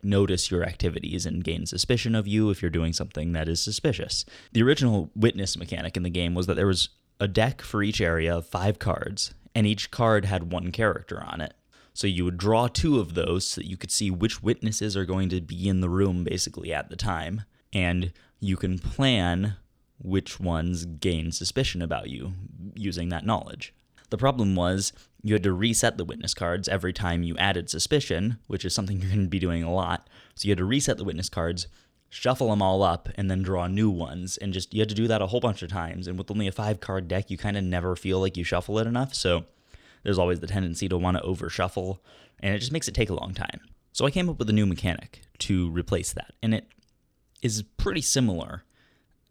notice your activities and gain suspicion of you if you're doing something that is suspicious. The original witness mechanic in the game was that there was a deck for each area of five cards, and each card had one character on it. So, you would draw two of those so that you could see which witnesses are going to be in the room basically at the time. And you can plan which ones gain suspicion about you using that knowledge. The problem was you had to reset the witness cards every time you added suspicion, which is something you're going to be doing a lot. So, you had to reset the witness cards, shuffle them all up, and then draw new ones. And just you had to do that a whole bunch of times. And with only a five card deck, you kind of never feel like you shuffle it enough. So, there's always the tendency to want to overshuffle and it just makes it take a long time so i came up with a new mechanic to replace that and it is pretty similar